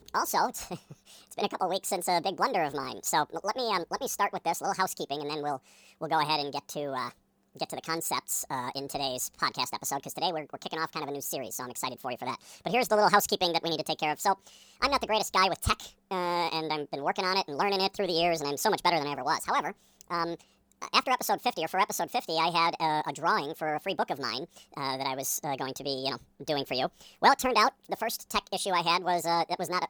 also it's. It's been a couple of weeks since a big blunder of mine, so let me um, let me start with this little housekeeping, and then we'll we'll go ahead and get to uh, get to the concepts uh, in today's podcast episode. Because today we're we're kicking off kind of a new series, so I'm excited for you for that. But here's the little housekeeping that we need to take care of. So I'm not the greatest guy with tech. Uh, and i've been working on it and learning it through the years and i'm so much better than i ever was however um, after episode 50 or for episode 50 i had a, a drawing for a free book of mine uh, that i was uh, going to be you know doing for you well it turned out the first tech issue i had was that uh, was not a,